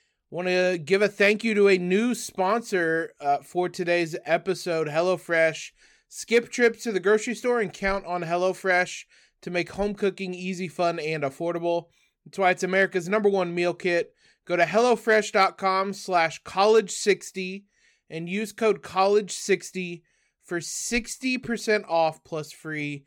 Wanna give a thank you to a new sponsor uh, for today's episode, HelloFresh. Skip trips to the grocery store and count on HelloFresh to make home cooking easy, fun, and affordable. That's why it's America's number one meal kit. Go to HelloFresh.com slash college 60 and use code college 60 for 60% off plus free